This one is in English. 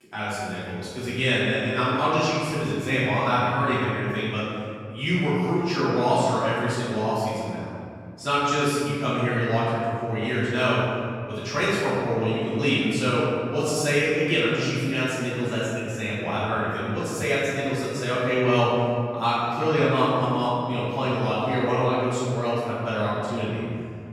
addison nichols because again and I'm, i'll just use him as example i haven't heard anything or anything but you recruit your roster every single offseason now it's not just you come here; you're locked in for four years. No, with the transfer portal, you can leave. And so, what's to say? Again, I'm just using Addison Nichols as an example. I haven't heard anything, but what's to say Addison Nichols doesn't say, "Okay, well, I, clearly I'm not, I'm not, you know, playing a lot here. Why don't I go somewhere else and have a better opportunity?"